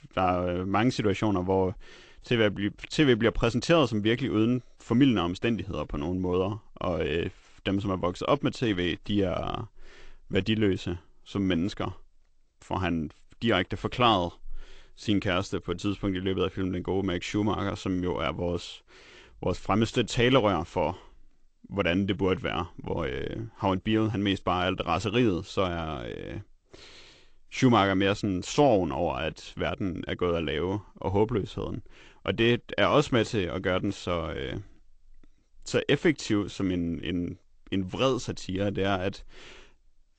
Der er mange situationer, hvor tv bliver præsenteret som virkelig uden formidlende omstændigheder på nogle måder. Og dem, som er vokset op med tv, de er værdiløse som mennesker. For han direkte forklarede sin kæreste på et tidspunkt i løbet af filmen, den gode Max Schumacher, som jo er vores, vores fremmeste talerør for, hvordan det burde være. Hvor øh, Havn Biel, han mest bare er alt raseriet, så er øh, Schumacher mere sådan sorgen over, at verden er gået at lave, og håbløsheden. Og det er også med til at gøre den så, øh, så effektiv som en, en, en vred satire, det er, at